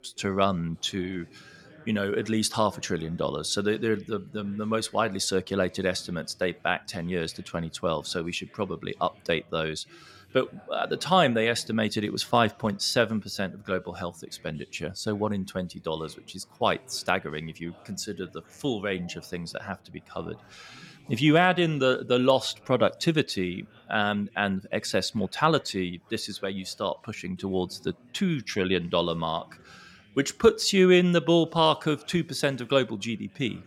to run to you know, at least half a trillion dollars. So the the, the the most widely circulated estimates date back ten years to 2012. So we should probably update those. But at the time, they estimated it was 5.7 percent of global health expenditure, so one in twenty dollars, which is quite staggering if you consider the full range of things that have to be covered. If you add in the the lost productivity and and excess mortality, this is where you start pushing towards the two trillion dollar mark. Which puts you in the ballpark of 2% of global GDP.